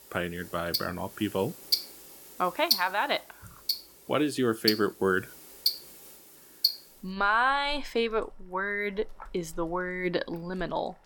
pioneered by Bernal Pivo. Okay, have at it. What is your favorite word? My favorite word is the word liminal,